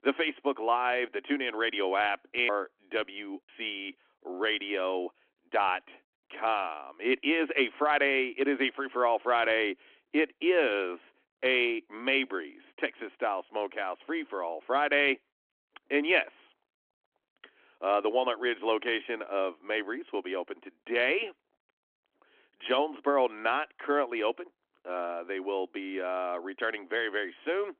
The Facebook Live, the TuneIn Radio app, and dot WCRadio.com. It is a Friday. It is a free-for-all Friday. It is... A Maybreeze Texas style smokehouse free for all Friday. And yes, uh, the Walnut Ridge location of Maybreeze will be open today. Jonesboro, not currently open. Uh, they will be uh, returning very, very soon,